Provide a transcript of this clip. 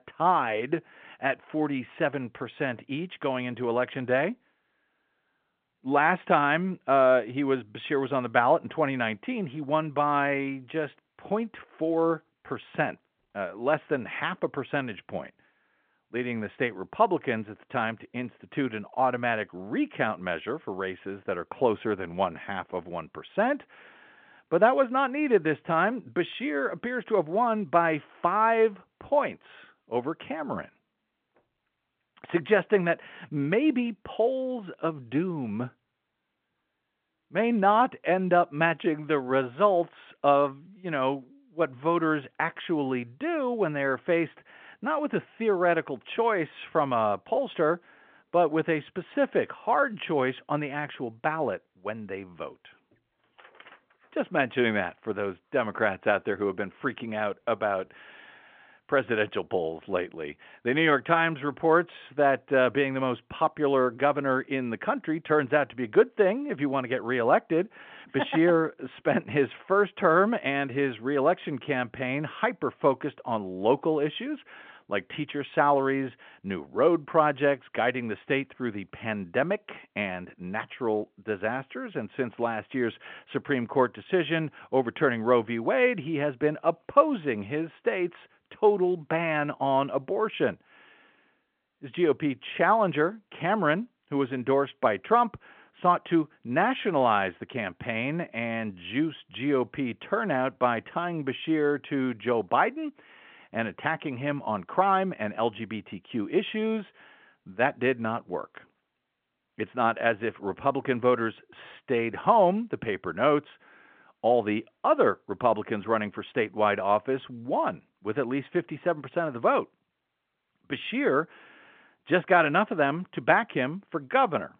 tied at 47% each going into election day last time uh, he was bashir was on the ballot in 2019 he won by just 0.4% uh, less than half a percentage point Leading the state Republicans at the time to institute an automatic recount measure for races that are closer than one half of 1%. But that was not needed this time. Bashir appears to have won by five points over Cameron, suggesting that maybe polls of doom may not end up matching the results of, you know, what voters actually do when they are faced not with a theoretical choice from a pollster, but with a specific hard choice on the actual ballot when they vote. Just mentioning that for those Democrats out there who have been freaking out about. Presidential polls lately. The New York Times reports that uh, being the most popular governor in the country turns out to be a good thing if you want to get reelected. Bashir spent his first term and his reelection campaign hyper focused on local issues. Like teacher salaries, new road projects, guiding the state through the pandemic and natural disasters. And since last year's Supreme Court decision overturning Roe v. Wade, he has been opposing his state's total ban on abortion. His GOP challenger, Cameron, who was endorsed by Trump, sought to nationalize the campaign and juice GOP turnout by tying Bashir to Joe Biden. And attacking him on crime and LGBTQ issues, that did not work. It's not as if Republican voters stayed home, the paper notes. All the other Republicans running for statewide office won with at least 57% of the vote. Bashir just got enough of them to back him for governor,